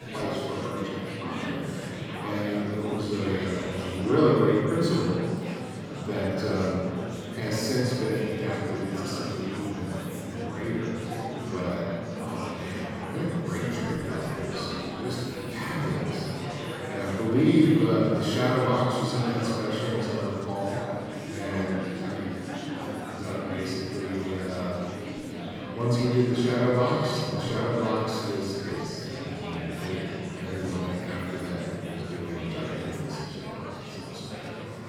place for her to hide. And it was a uh, it was really great principle that um, has since been adapted into something even greater. But oh man, what a great trick that was. Just fabulous. And I believe um, the Shadow Box was in that special, as I recall. And I mean, Doug basically, uh, once he did the Shadow Box, the Shadow Box was his. I mean, his, everyone after that was doing Doug Henning's Shadow Box. I'm sorry.